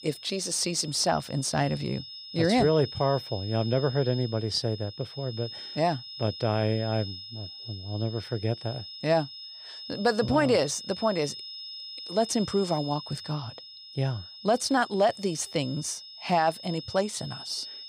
If Jesus sees Himself inside of you, you're It's really powerful. Yeah, I've never heard anybody say that before, but yeah. but I I'm, I'll never forget that. Yeah, but the point well, is the point is let's improve our walk with God. Yeah, let's not let these things have any place in us.